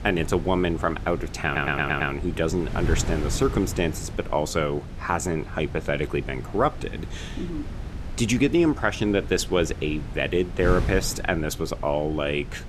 and it's a woman from out of town who doesn't understand the circumstances but also hasn't hypothetically been corrupted mm-hmm. Did you get the impression that this was a vetted therapist and this was all like